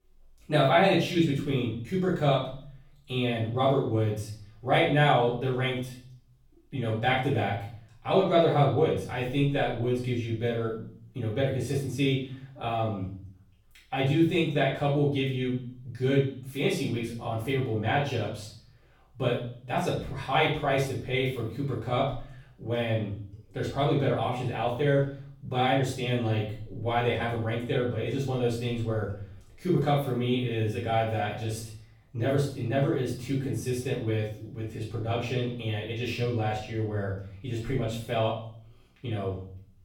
now if i had to choose between cooper cup and robert woods right now they're ranked you know back to back I would rather have Woods. I think that Woods gives you better, you know, better consistency. Um, I do think that Cup will give you good fantasy weeks on favorable matchups, but that's a pr- high price to pay for Cooper Cup when there's probably better options out there. But I understand like why they haven't ranked there. But it's just one of those things where Cooper Cup for me is a guy that just never it never is too consistent with, with his production and it just showed last year where he just pretty much fell you know